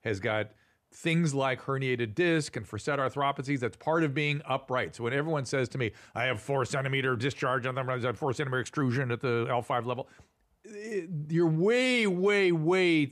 has got things like herniated disc and for set that's part of being upright. So when everyone says to me, I have four centimeter discharge on them, I have four centimeter extrusion at the L5 level, you're way way way